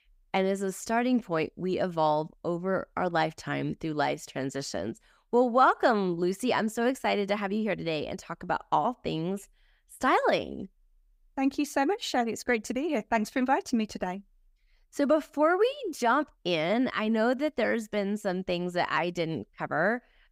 And as a starting point, we evolve over our lifetime through life's transitions. Well, welcome, Lucy. I'm so excited to have you here today and talk about all things styling. Thank you so much, Shelly. It's great to be here. Thanks for inviting me today. So before we jump in, I know that there's been some things that I didn't cover.